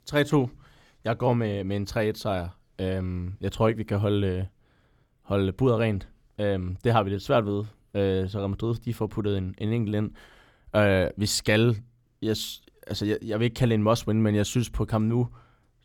3-2. Jeg går med med en 3-1 sejr. Um, jeg tror ikke vi kan holde holde budet rent det har vi lidt svært ved, så Real Madrid de får puttet en, en enkelt ind. Vi skal, jeg, altså, jeg, jeg vil ikke kalde en must win, men jeg synes på kamp nu,